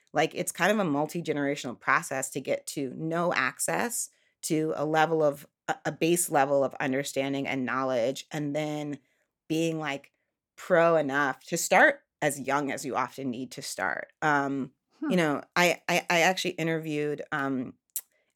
like it's kind of a multi-generational process to get to no access to a level of a base level of understanding and knowledge and then being like pro enough to start as young as you often need to start um huh. you know I, I i actually interviewed um